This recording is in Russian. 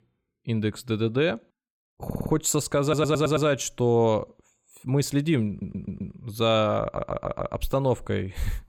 индекс ДДД. Хочется сказать, что мы следим за обстановкой.